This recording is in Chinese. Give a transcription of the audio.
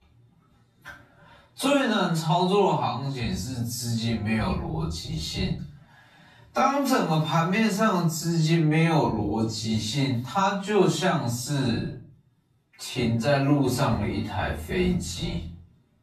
？最难操作的行情是资金没有逻辑性。当整个盘面上的资金没有逻辑性，它就像是停在路上的一台飞机。